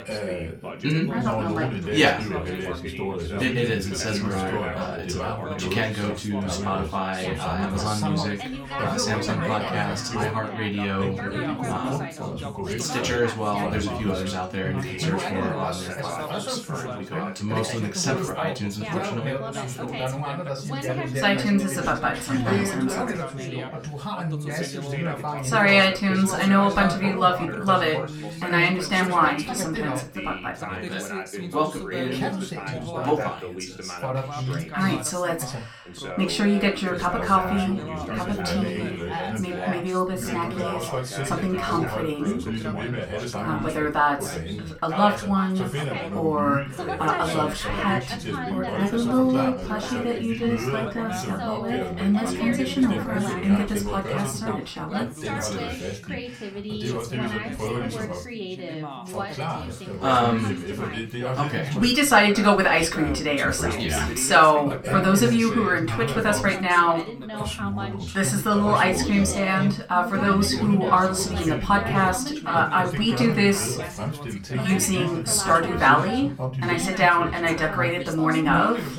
I don't know. My yeah. It, it is. It says where there uh, it's available, but you can go to Spotify, uh, Amazon Music. Uh, Samsung Podcasts, iHeartRadio, uh, Stitcher as well. There's a few others out there you can search for on their platforms. Uh, we go out to most of them except for iTunes, unfortunately. Because iTunes is a butt-butt sometimes. Yeah, and I'm bet. sorry. Sorry, iTunes. I know a bunch of you love, love it, and I understand why. Just sometimes it's a butt-butt. A little bit. But welcome in yeah. to both audiences. All right. So let's make sure you get your cup of coffee your cup of tea, maybe a little bit snackies, something comforting, uh, whether that's a loved one or uh, a loved pet or like a little, little plushie that you just like to snuggle with and let's transition over and get this podcast started, shall we? Let's do it. Um, okay. We decided to go with ice cream today ourselves. Yeah. So for those of you who are in Twitch with us right now, this is the little ice cream stand. Uh, for those who are listening in the podcast, uh, I we do this using Stardew Valley, and I sit down and I decorate it the morning of,